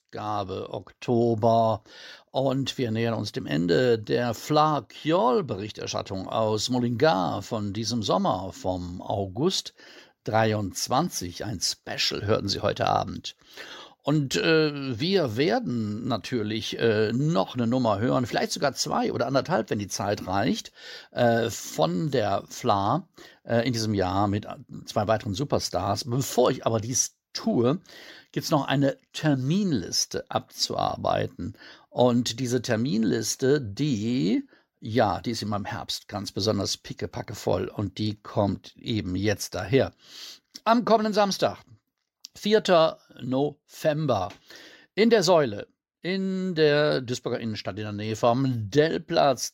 Oktober. Und wir nähern uns dem Ende der Flakjol Berichterstattung aus Molingar von diesem Sommer vom August 23. Ein Special hören sie heute Abend. Und äh, wir werden natürlich äh, noch eine Nummer hören, vielleicht sogar zwei oder anderthalb, wenn die Zeit reicht, äh, von der FLA äh, in diesem Jahr mit zwei weiteren Superstars. Bevor ich aber dies tue, gibt es noch eine Terminliste abzuarbeiten. Und diese Terminliste, die ja, die ist in meinem Herbst ganz besonders picke voll Und die kommt eben jetzt daher. Am kommenden Samstag. 4. November. In der Säule, in der Duisburger Innenstadt in der Nähe vom Dellplatz